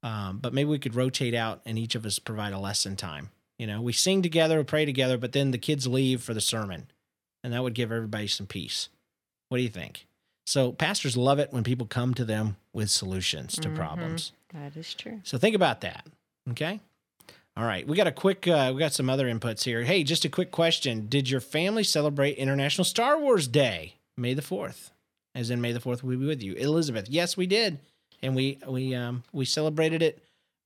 but maybe we could rotate out and each of us provide a lesson time. You know, we sing together, we pray together, but then the kids leave for the sermon. And that would give everybody some peace. What do you think? So, pastors love it when people come to them with solutions to mm-hmm. problems. That is true. So, think about that. Okay. All right, we got a quick. Uh, we got some other inputs here. Hey, just a quick question: Did your family celebrate International Star Wars Day, May the Fourth? As in May the Fourth, we will be with you, Elizabeth. Yes, we did, and we we um, we celebrated it